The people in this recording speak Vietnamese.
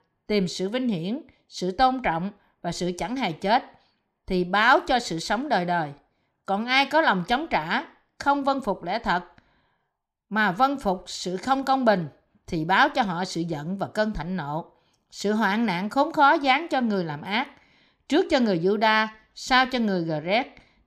tìm sự vinh hiển sự tôn trọng và sự chẳng hề chết thì báo cho sự sống đời đời còn ai có lòng chống trả không vân phục lẽ thật mà vân phục sự không công bình thì báo cho họ sự giận và cơn thạnh nộ sự hoạn nạn khốn khó dán cho người làm ác trước cho người Judah, đa sau cho người gờ